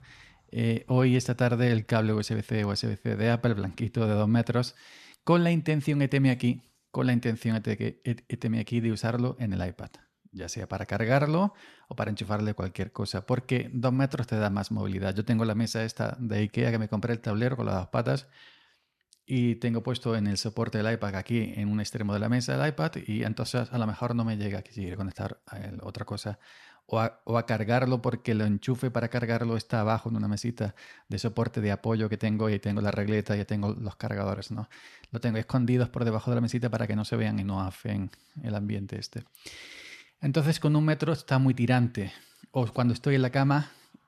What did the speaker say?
eh, hoy esta tarde el cable USB-C usb de Apple blanquito de dos metros con la intención, eteme aquí, con la intención eteme aquí de usarlo en el iPad ya sea para cargarlo o para enchufarle cualquier cosa porque dos metros te da más movilidad yo tengo la mesa esta de ikea que me compré el tablero con las dos patas y tengo puesto en el soporte del ipad aquí en un extremo de la mesa del ipad y entonces a lo mejor no me llega a que seguir conectar a él, otra cosa o a, o a cargarlo porque lo enchufe para cargarlo está abajo en una mesita de soporte de apoyo que tengo y tengo la regleta y tengo los cargadores no lo tengo escondidos por debajo de la mesita para que no se vean y no hacen el ambiente este entonces con un metro está muy tirante. O cuando estoy en la cama,